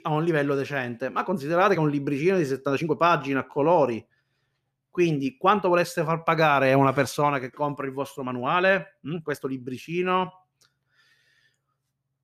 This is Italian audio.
a un livello decente, ma considerate che un libricino di 75 pagine a colori quindi, quanto voleste far pagare a una persona che compra il vostro manuale mh, questo libricino,